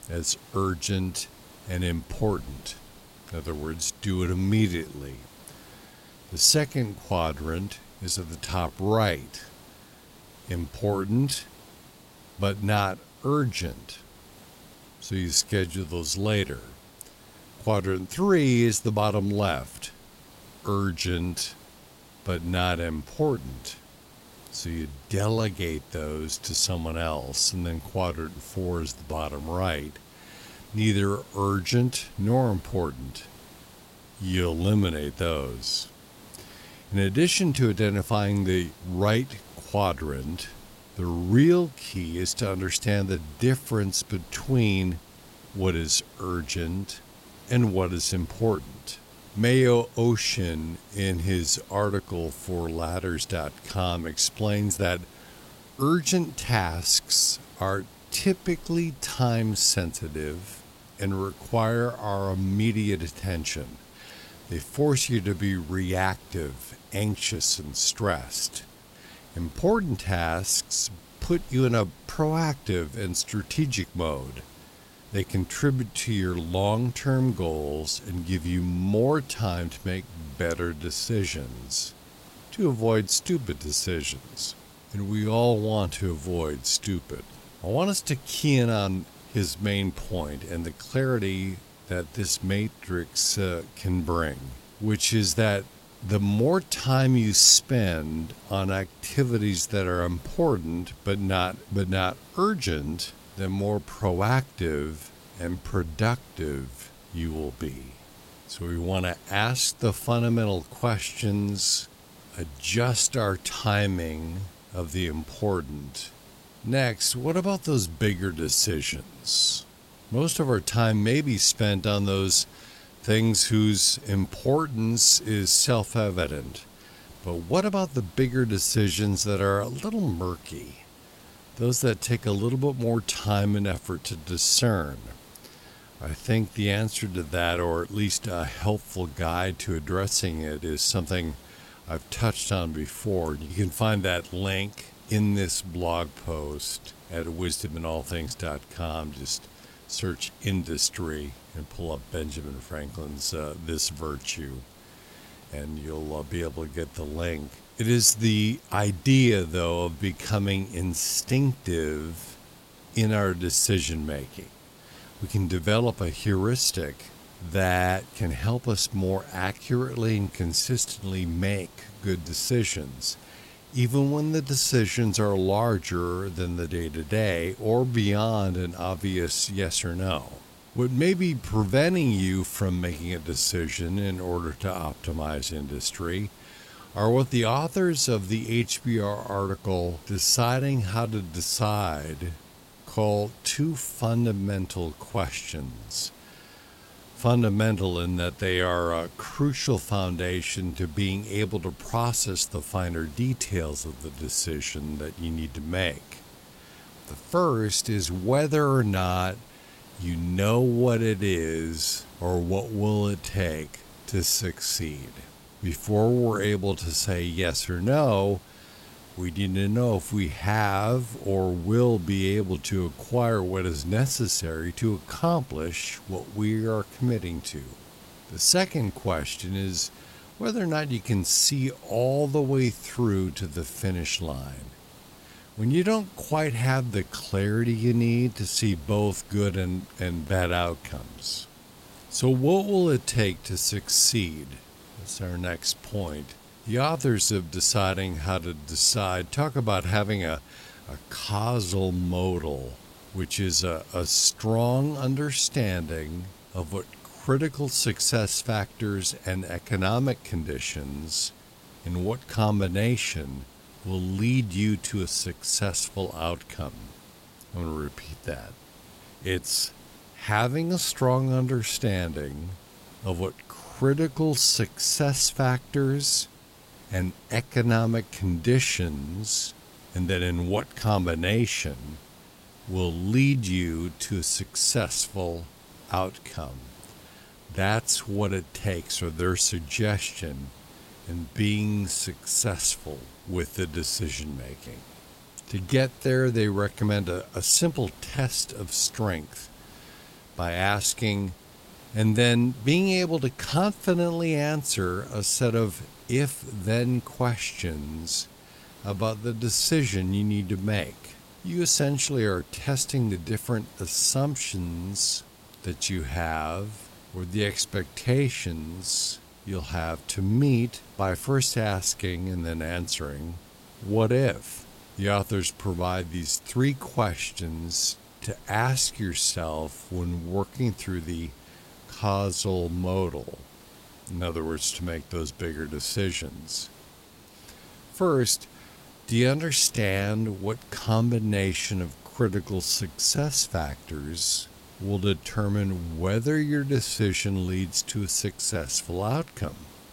as urgent and important, in other words, do it immediately. The second quadrant is at the top right, important. But not urgent, so you schedule those later. Quadrant three is the bottom left, urgent but not important, so you delegate those to someone else. And then quadrant four is the bottom right, neither urgent nor important, you eliminate those. In addition to identifying the right quadrant, the real key is to understand the difference between what is urgent and what is important. Mayo Ocean, in his article for ladders.com, explains that. Urgent tasks are typically time sensitive and require our immediate attention. They force you to be reactive, anxious, and stressed. Important tasks put you in a proactive and strategic mode. They contribute to your long term goals and give you more time to make better decisions, to avoid stupid decisions. And we all want to avoid stupid. I want us to key in on his main point and the clarity that this matrix uh, can bring, which is that. The more time you spend on activities that are important but not but not urgent, the more proactive and productive you will be. So we want to ask the fundamental questions, adjust our timing of the important next. What about those bigger decisions? Most of our time may be spent on those things whose importance is self evident but what about the bigger decisions that are a little murky? Those that take a little bit more time and effort to discern. I think the answer to that, or at least a helpful guide to addressing it, is something I've touched on before. and you can find that link in this blog post at wisdominallthings.com, just search Industry" and pull up Benjamin Franklin's uh, "This Virtue," and you'll be able to get the link. It is the idea, though, of becoming instinctive in our decision making. We can develop a heuristic that can help us more accurately and consistently make good decisions, even when the decisions are larger than the day to day or beyond an obvious yes or no. What may be preventing you from making a decision in order to optimize industry are what the authors of the HBR article, Deciding How to Decide, call two fundamental questions. Fundamental in that they are a crucial foundation to being able to process the finer details of the decision that you need to make. The first is whether or not you know what it is or what will it take to succeed. Before we're able to say yes or no, we need to know if we have or will be able to acquire what is necessary to accomplish what we are committing to. The second question is whether or not you can see all the way through to the finish line, when you don't quite have the clarity you need to see both good and, and bad outcomes. So, what will it take to succeed? That's our next point. The authors of Deciding How to Decide talk about having a, a causal modal, which is a, a strong understanding of what critical success factors and economic conditions in what combination will lead you to a successful outcome. I'm going to repeat that it's having a strong understanding of what critical success factors and economic conditions and then in what combination will lead you to a successful outcome. That's what it takes, or their suggestion, in being successful with the decision making. To get there, they recommend a simple test of strength by asking and then being able to confidently answer a set of if then questions about the decision you need to make. You essentially are testing the different assumptions that you have, or the expectations you'll have to meet by first asking and then answering, What if? The authors provide these three questions to ask yourself when working through the causal modal. In other words, to make those bigger decisions. First, do you understand what combination of critical success factors will determine whether your decision leads to a successful outcome?